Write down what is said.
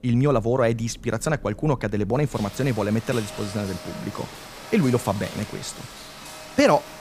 il mio lavoro è di ispirazione a qualcuno che ha delle buone informazioni e vuole metterle a disposizione del pubblico e lui lo fa bene questo. Però,